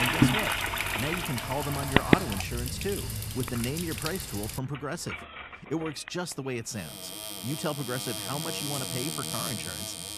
guess what? Now you can call them on your auto insurance too with the Name Your Price tool from Progressive. It works just the way it sounds. You tell Progressive how much you want to pay for car insurance,